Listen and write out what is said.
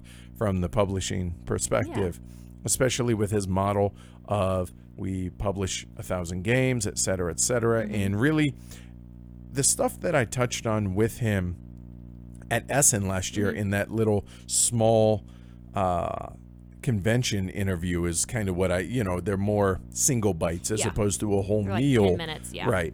from the publishing perspective, yeah. especially with his model of we publish a thousand games, et cetera, et cetera, mm-hmm. and really the stuff that I touched on with him at Essen last year mm-hmm. in that little small. Uh, convention interview is kind of what I, you know, they're more single bites as yeah. opposed to a whole like meal. Ten minutes, yeah.